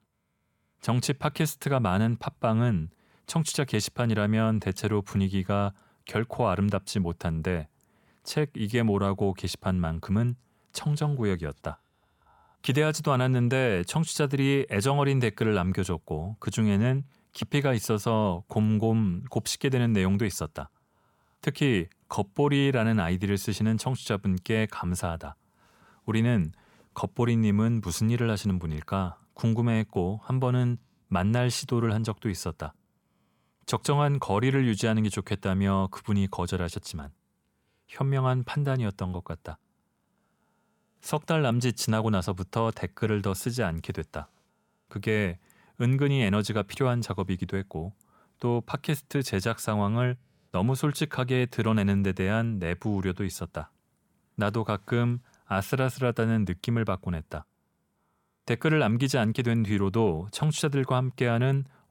정치 팟캐스트가 많은 팟방은 청취자 게시판이라면 대체로 분위기가 결코 아름답지 못한데 책 이게 뭐라고 게시판만큼은 청정 구역이었다. 기대하지도 않았는데 청취자들이 애정 어린 댓글을 남겨줬고 그 중에는 깊이가 있어서 곰곰 곱씹게 되는 내용도 있었다. 특히, 겉보리라는 아이디를 쓰시는 청취자분께 감사하다. 우리는 겉보리님은 무슨 일을 하시는 분일까 궁금해했고, 한번은 만날 시도를 한 적도 있었다. 적정한 거리를 유지하는 게 좋겠다며 그분이 거절하셨지만, 현명한 판단이었던 것 같다. 석달 남짓 지나고 나서부터 댓글을 더 쓰지 않게 됐다. 그게 은근히 에너지가 필요한 작업이기도 했고, 또 팟캐스트 제작 상황을 너무 솔직하게 드러내는 데 대한 내부 우려도 있었다. 나도 가끔 아슬아슬하다는 느낌을 받곤 했다. 댓글을 남기지 않게 된 뒤로도 청취자들과 함께하는